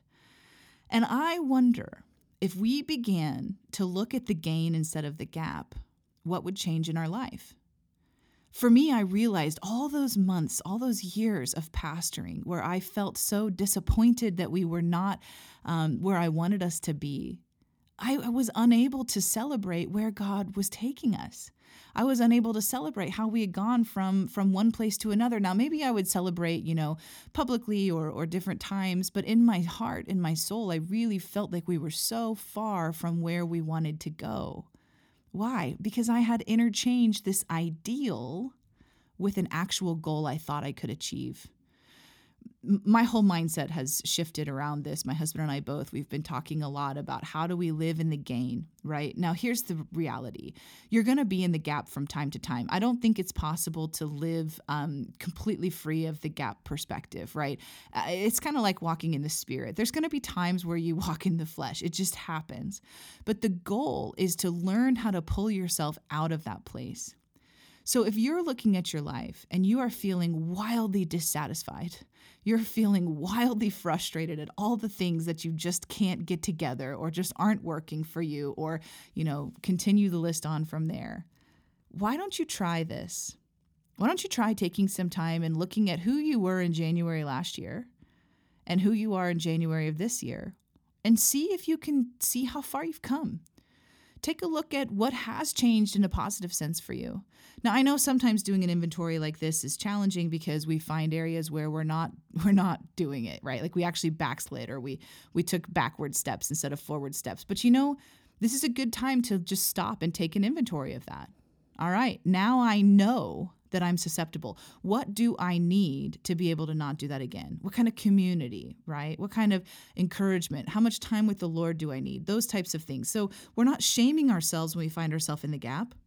and i wonder if we began to look at the gain instead of the gap what would change in our life for me i realized all those months all those years of pastoring where i felt so disappointed that we were not um, where i wanted us to be I was unable to celebrate where God was taking us. I was unable to celebrate how we had gone from from one place to another. Now maybe I would celebrate, you know, publicly or, or different times, but in my heart, in my soul, I really felt like we were so far from where we wanted to go. Why? Because I had interchanged this ideal with an actual goal I thought I could achieve. My whole mindset has shifted around this. My husband and I both, we've been talking a lot about how do we live in the gain, right? Now, here's the reality you're going to be in the gap from time to time. I don't think it's possible to live um, completely free of the gap perspective, right? It's kind of like walking in the spirit. There's going to be times where you walk in the flesh, it just happens. But the goal is to learn how to pull yourself out of that place. So if you're looking at your life and you are feeling wildly dissatisfied, you're feeling wildly frustrated at all the things that you just can't get together or just aren't working for you or, you know, continue the list on from there. Why don't you try this? Why don't you try taking some time and looking at who you were in January last year and who you are in January of this year and see if you can see how far you've come take a look at what has changed in a positive sense for you. Now I know sometimes doing an inventory like this is challenging because we find areas where we're not we're not doing it, right? Like we actually backslid or we we took backward steps instead of forward steps. But you know, this is a good time to just stop and take an inventory of that. All right, now I know That I'm susceptible. What do I need to be able to not do that again? What kind of community, right? What kind of encouragement? How much time with the Lord do I need? Those types of things. So we're not shaming ourselves when we find ourselves in the gap.